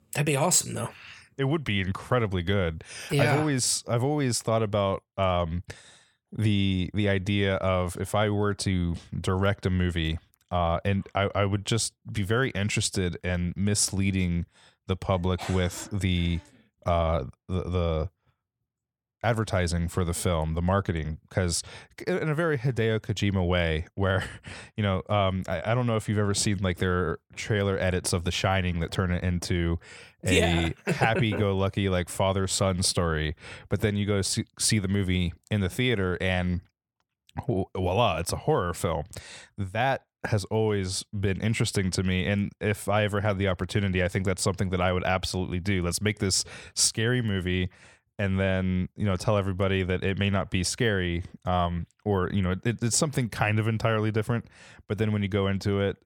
that'd be awesome though it would be incredibly good yeah. i've always i've always thought about um the the idea of if i were to direct a movie uh and i i would just be very interested in misleading the public with the uh the the Advertising for the film, the marketing, because in a very Hideo Kojima way, where, you know, um, I, I don't know if you've ever seen like their trailer edits of The Shining that turn it into a yeah. happy go lucky like father son story. But then you go see, see the movie in the theater and voila, it's a horror film. That has always been interesting to me. And if I ever had the opportunity, I think that's something that I would absolutely do. Let's make this scary movie. And then you know, tell everybody that it may not be scary, um, or you know it, it's something kind of entirely different, but then when you go into it,